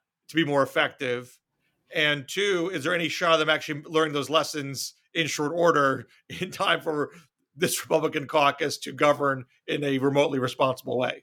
to be more effective, and two, is there any shot of them actually learning those lessons in short order in time for this Republican caucus to govern in a remotely responsible way